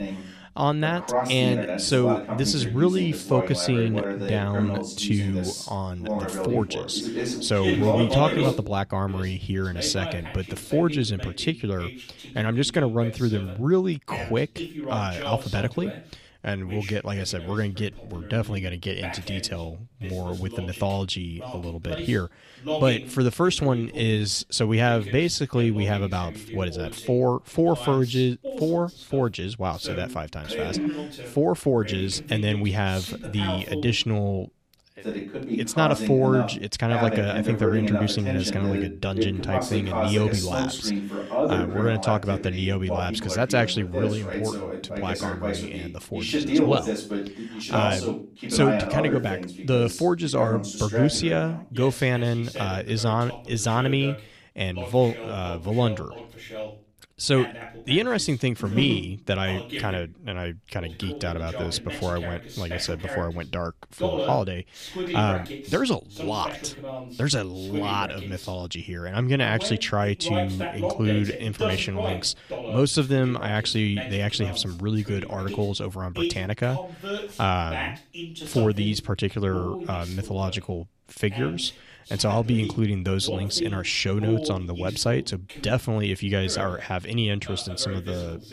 on that and so this is really focusing down to on the forges so we'll be talking about the black armory here in a second but the forges in particular and i'm just going to run through them really quick uh, alphabetically and we'll get like i said we're going to get we're definitely going to get into detail more with the mythology a little bit here but for the first one is so we have basically we have about what is that four four forges four forges wow say that five times fast mm-hmm. four forges and then we have the additional it's not a forge it's kind of like a I think they're introducing it as kind of like a dungeon type thing in Niobe Labs uh, we're going to talk about the Niobe Labs because that's actually really important to Black Armory and the forges as well. Uh, so to kind of go back, the forges are Burgusia, Gofannon, uh, Izon- Ison Isonomy, and Vol- uh, Volundra. So the interesting thing for me that I kind of and I kind of geeked out about this before I went, like I said, before I went dark for holiday. Um, there's a lot. There's a lot of mythology here, and I'm going to actually try to include information links. Most of them, I actually they actually have some really good articles over on Britannica. Um, for these particular uh, mythological figures, and so I'll be including those links in our show notes on the website. So definitely, if you guys are have any interest in some of the